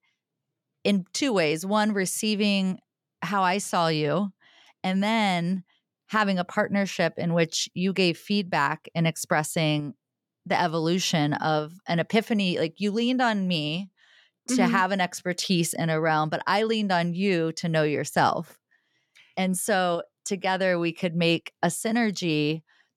in two ways one, receiving how I saw you, and then having a partnership in which you gave feedback and expressing the evolution of an epiphany like you leaned on me to mm-hmm. have an expertise in a realm but i leaned on you to know yourself and so together we could make a synergy